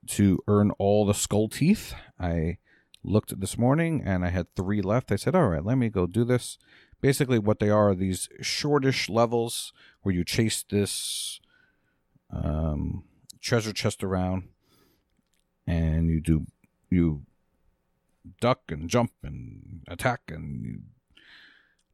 to earn all the skull teeth. I looked this morning and I had three left. I said, "All right, let me go do this." Basically, what they are, are these shortish levels where you chase this. Um, Treasure chest around, and you do you duck and jump and attack and you,